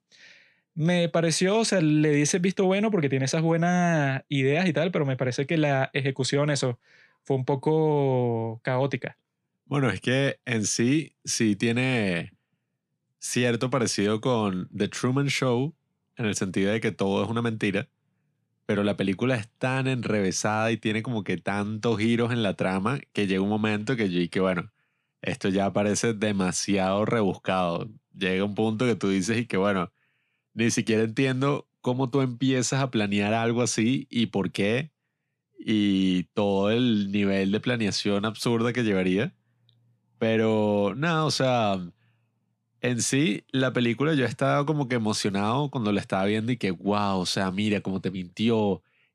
Me pareció, o sea, le dice visto bueno porque tiene esas buenas ideas y tal, pero me parece que la ejecución eso fue un poco caótica. Bueno, es que en sí sí tiene... Cierto, parecido con The Truman Show en el sentido de que todo es una mentira, pero la película es tan enrevesada y tiene como que tantos giros en la trama que llega un momento que yo y que bueno esto ya parece demasiado rebuscado. Llega un punto que tú dices y que bueno ni siquiera entiendo cómo tú empiezas a planear algo así y por qué y todo el nivel de planeación absurda que llevaría, pero nada, no, o sea. En sí, la película yo estaba como que emocionado cuando la estaba viendo y que wow, o sea, mira cómo te mintió